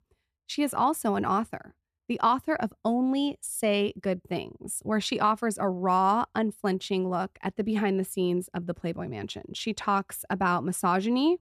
She is also an author, the author of Only Say Good Things, where she offers a raw, unflinching look at the behind the scenes of the Playboy Mansion. She talks about misogyny,